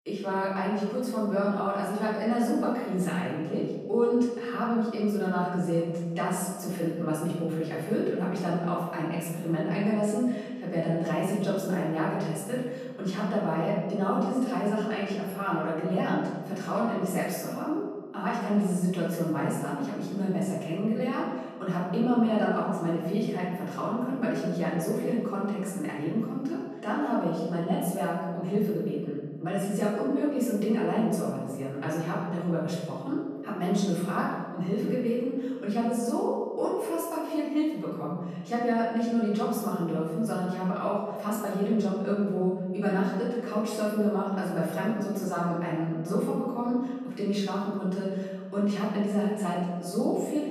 ich war eigentlich kurz vom Burnout, also ich war in der Superkrise eigentlich und habe mich eben so danach gesehen, das zu finden, was mich beruflich erfüllt und habe mich dann auf ein Experiment eingelassen. Ich habe ja dann 30 Jobs in einem Jahr getestet und ich habe dabei genau diese drei Sachen eigentlich erfahren oder gelernt, Vertrauen in mich selbst zu haben, ah, ich kann diese Situation meistern, ich habe mich immer besser kennengelernt und habe immer mehr dann auch auf meine Fähigkeiten vertrauen können, weil ich mich ja in so vielen Kontexten erleben konnte. Dann habe ich mein Netzwerk um Hilfe gebeten, weil es ist ja unmöglich so ein Ding allein zu organisieren. Also ich habe darüber gesprochen hab Menschen gefragt, um Hilfe gebeten und ich habe so Unfassbar viel Hilfe bekommen. Ich habe ja nicht nur die Jobs machen dürfen, sondern ich habe auch fast bei jedem Job irgendwo übernachtet Couchsurfing gemacht, also bei Fremden sozusagen ein Sofa bekommen, auf dem ich schlafen konnte. Und ich habe in dieser Zeit so viel